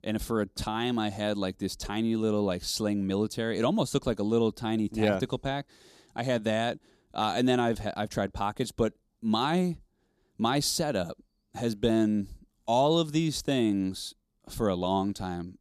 and for a time i had like this tiny little like sling military it almost looked like a little tiny tactical yeah. pack i had that uh, and then I've, ha- I've tried pockets but my my setup has been all of these things for a long time